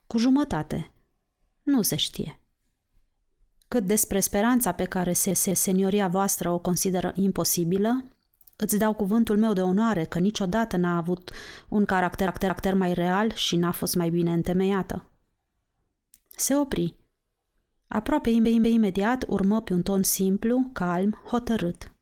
Cu jumătate. Nu se știe. Cât despre speranța pe care senioria voastră o consideră imposibilă, îți dau cuvântul meu de onoare că niciodată n-a avut un caracter mai real și n-a fost mai bine întemeiată. Se opri. Aproape imediat urmă pe un ton simplu, calm, hotărât.